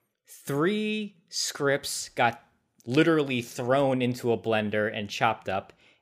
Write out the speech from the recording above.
three scripts got literally thrown into a blender and chopped up